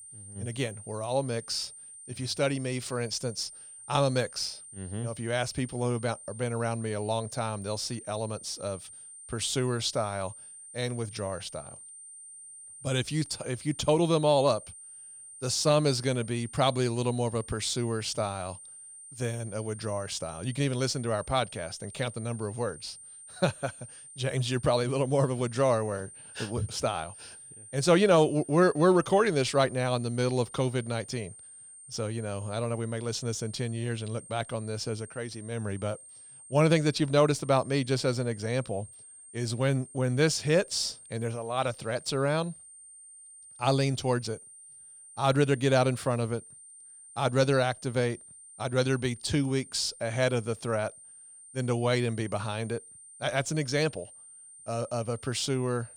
And again, we're all a mix. If you study me, for instance, I'm a mix. Mm-hmm. You know, if you ask people who have been around me a long time, they'll see elements of pursuer style and withdrawer style but if you, t- if you total them all up, the sum is going to be probably a little more of a pursuer style than a withdrawer style. you can even listen to our podcast and count the number of words. james, you're probably a little more of a withdrawer style. Yeah. and so, you know, we're, we're recording this right now in the middle of covid-19. so, you know, i don't know if we may listen to this in 10 years and look back on this as a crazy memory. but one of the things that you've noticed about me just as an example is when, when this hits and there's a lot of threats around, I lean towards it. I'd rather get out in front of it. I'd rather activate. I'd rather be two weeks ahead of the threat than to wait and be behind it. That's an example of a pursuer